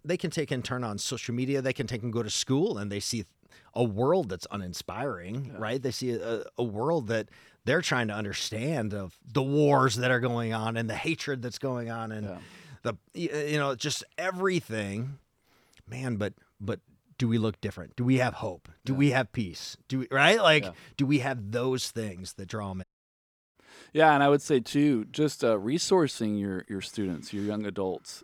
they can take and turn on social media. They can take and go to school and they see a world that's uninspiring, yeah. right? They see a, a world that they're trying to understand of the wars that are going on and the hatred that's going on and yeah. the you know just everything. Man, but but do we look different do we have hope do yeah. we have peace do we right like yeah. do we have those things that draw them yeah and i would say too just uh, resourcing your your students your young adults